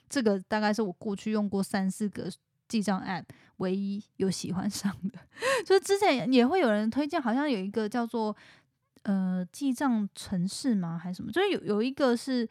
这个大概是我过去用过三四个记账 app 唯一有喜欢上的。就是之前也会有人推荐，好像有一个叫做呃记账城市吗，还是什么？就是有有一个是